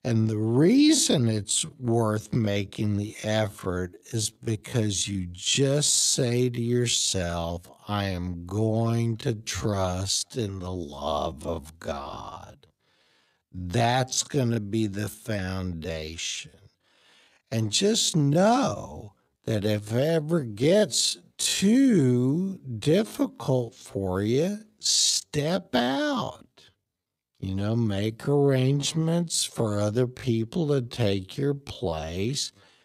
And the reason it's worth making the effort is because you just say to yourself, "I am going to trust in the love of God." That's going to be the foundation. And just know that if it ever gets too difficult for you, step out. You know, make arrangements for other people to take your place